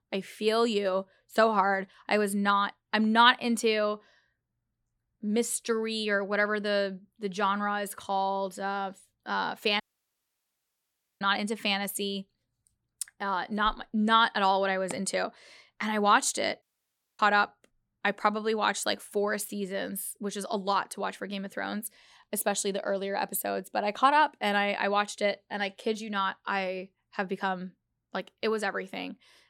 I feel you so hard. I was not I'm not into mystery or whatever the the genre is called. Uh, uh fantasy, I'm not into fantasy. Uh not not at all what I was into. And I watched it caught up. I probably watched like four seasons, which is a lot to watch for Game of Thrones, especially the earlier episodes, but I caught up and I I watched it and I kid you not, I have become like it was everything.